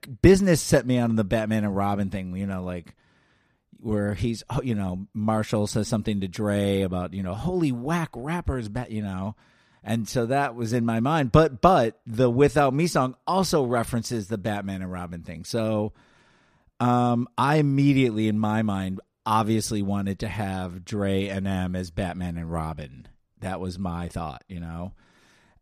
business set me on the batman and robin thing you know like where he's, you know, Marshall says something to Dre about, you know, holy whack rappers bet, you know? And so that was in my mind, but, but the without me song also references the Batman and Robin thing. So, um, I immediately in my mind, obviously wanted to have Dre and M as Batman and Robin. That was my thought, you know?